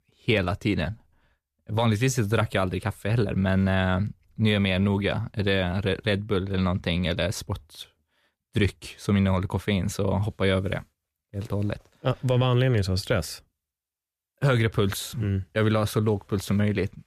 hela tiden. Vanligtvis drack jag aldrig kaffe heller, men eh, nu är jag mer noga. Är det Red Bull eller någonting eller spottdryck som innehåller koffein så hoppar jag över det helt och hållet. Ah, vad var anledningen till att stress? Högre puls. Mm. Jag vill ha så låg puls som möjligt